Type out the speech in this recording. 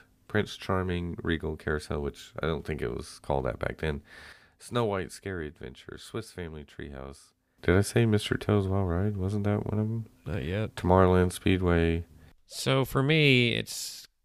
Prince Charming Regal Carousel, which I don't think it was called that back then, Snow White Scary Adventure, Swiss Family Treehouse. Did I say Mr. Toeswell Ride? Wasn't that one of them? Not yet. Tomorrowland Speedway. So for me, it's.